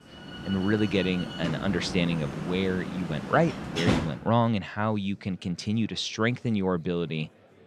and really getting an understanding of where you went right, where you went wrong, and how you can continue to strengthen your ability